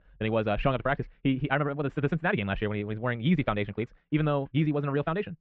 than he was uh, showing up to practice. He, he. I remember well, the the Cincinnati game last year when he when he's wearing Yeezy Foundation cleats, even though Yeezy wasn't a real foundation.